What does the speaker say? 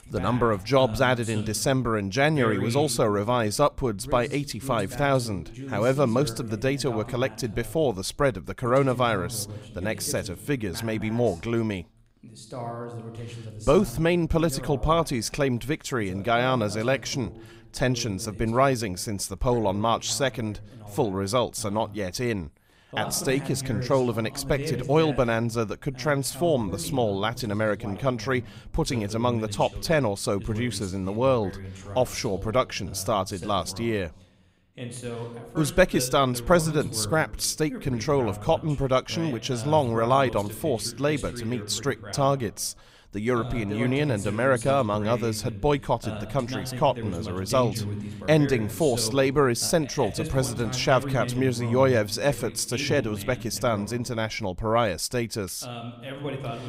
The number of jobs added in December and January was also revised upwards by 85,000. However, most of the data were collected before the spread of the coronavirus. The next set of figures may be more gloomy. Both main political parties claimed victory in Guyana's election. Tensions have been rising since the poll on March 2nd. Full results are not yet in. At stake is control of an expected oil bonanza that could transform the small Latin American country, putting it among the top 10 or so producers in the world. Offshore production started last year. Uzbekistan's president scrapped state control of cotton production, which has long relied on forced labor to meet strict targets. The European Union and America, among others, had boycotted the country's cotton as a result. Ending forced labor is central to President Shavkat Mirziyoyev's efforts to shed Uzbekistan's international pariah status